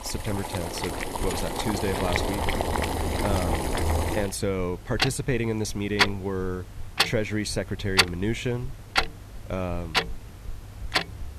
September 10th. So, what was that? Tuesday of last week. Um, and so, participating in this meeting were Treasury Secretary Mnuchin, um,